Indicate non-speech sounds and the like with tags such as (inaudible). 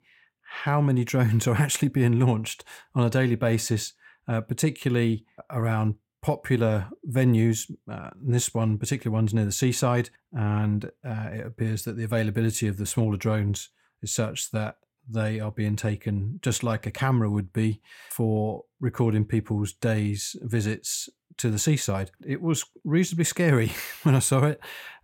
how many drones are actually being launched on a daily basis, uh, particularly around popular venues. Uh, this one, particularly, one's near the seaside. And uh, it appears that the availability of the smaller drones is such that. They are being taken just like a camera would be for recording people's days' visits to the seaside. It was reasonably scary (laughs) when I saw it uh,